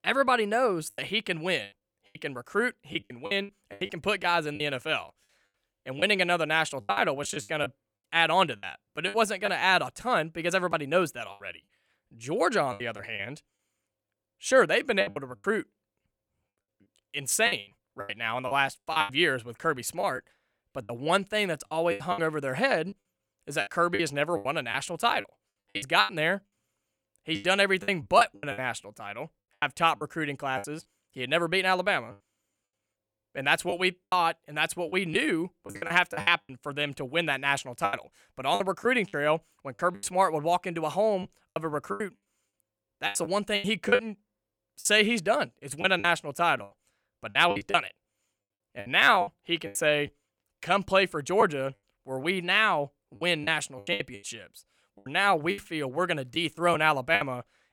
everybody knows that he can win. He can recruit, he can win, and he can put guys in the NFL. And winning another national title was just going to add on to that. But it wasn't going to add a ton because everybody knows that already. Georgia, on the other hand, sure, they've been able to recruit. Insane right now in the last five years with Kirby Smart. But the one thing that's always hung over their head is that Kirby has never won a national title. He's gotten there. He's done everything but win a national title, have top recruiting classes. He had never beaten Alabama. And that's what we thought and that's what we knew was going to have to happen for them to win that national title. But on the recruiting trail, when Kirby Smart would walk into a home of a recruit, that's the one thing he couldn't say he's done is win a national title but now he's done it and now he can say come play for georgia where we now win national championships where now we feel we're going to dethrone alabama